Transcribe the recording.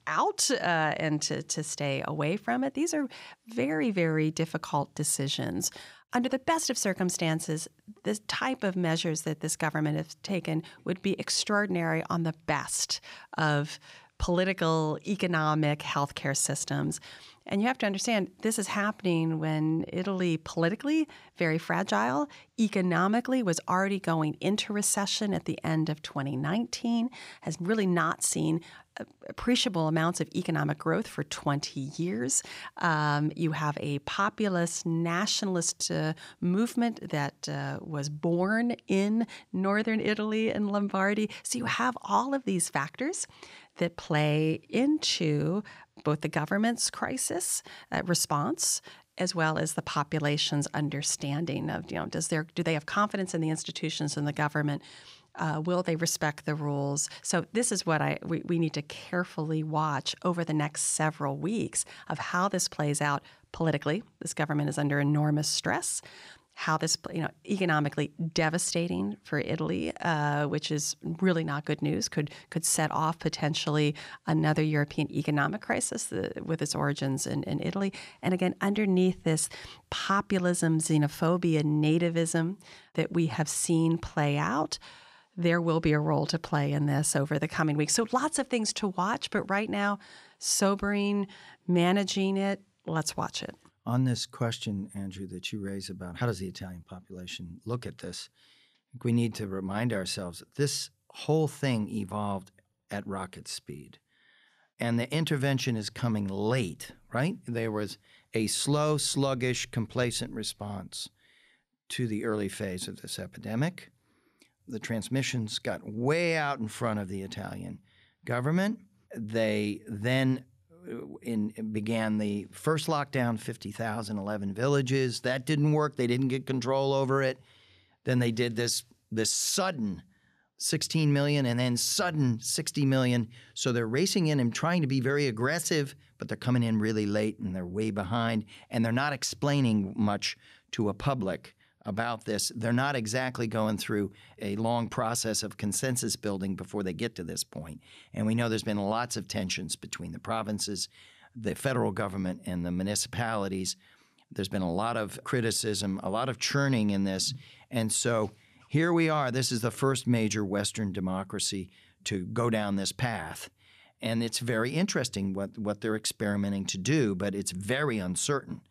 out uh, and to, to stay away from it, these are very, very difficult decisions. under the best of circumstances, the type of measures that this government has taken would be extraordinary on the best of Political, economic, healthcare systems. And you have to understand this is happening when Italy, politically, very fragile, economically, was already going into recession at the end of 2019, has really not seen appreciable amounts of economic growth for 20 years. Um, you have a populist nationalist uh, movement that uh, was born in northern Italy and Lombardy. So you have all of these factors. That play into both the government's crisis uh, response as well as the population's understanding of, you know, does there, do they have confidence in the institutions and the government? Uh, will they respect the rules? So this is what I we we need to carefully watch over the next several weeks of how this plays out politically. This government is under enormous stress. How this you know economically devastating for Italy, uh, which is really not good news, could could set off potentially another European economic crisis the, with its origins in, in Italy. And again, underneath this populism, xenophobia, nativism that we have seen play out, there will be a role to play in this over the coming weeks. So lots of things to watch. but right now, sobering, managing it, let's watch it on this question Andrew that you raise about how does the italian population look at this I think we need to remind ourselves that this whole thing evolved at rocket speed and the intervention is coming late right there was a slow sluggish complacent response to the early phase of this epidemic the transmissions got way out in front of the italian government they then in, in began the first lockdown 50,000 11 villages that didn't work they didn't get control over it then they did this this sudden 16 million and then sudden 60 million so they're racing in and trying to be very aggressive but they're coming in really late and they're way behind and they're not explaining much to a public about this, they're not exactly going through a long process of consensus building before they get to this point. And we know there's been lots of tensions between the provinces, the federal government, and the municipalities. There's been a lot of criticism, a lot of churning in this. And so here we are. This is the first major Western democracy to go down this path. And it's very interesting what what they're experimenting to do, but it's very uncertain